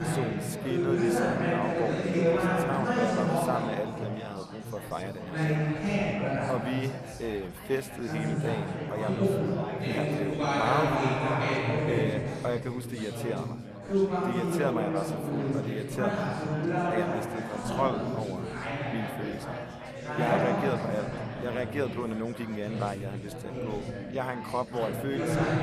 solen skinnede, vi sad i en baggård på Christianshavn, og jeg var sammen med alle dem, jeg havde brug for at fejre den her dag med. Og vi øh, festede hele dagen, og jeg blev fuld. Jeg blev meget fuld, øh, og jeg kan huske, det irriterede mig. Det irriterede mig, at jeg var så fuld, og det irriterede mig, at jeg mistede kontrollen over mine følelser. Jeg reagerede på alt. Jeg reagerede på, når nogen gik en anden vej, end jeg havde lyst til at gå. Jeg har en krop, hvor et følelser